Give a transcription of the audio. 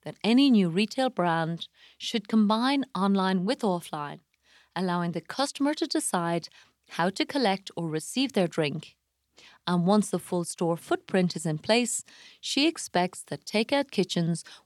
that any new retail brand should combine online with offline, allowing the customer to decide how to collect or receive their drink. And once the full store footprint is in place, she expects that takeout kitchens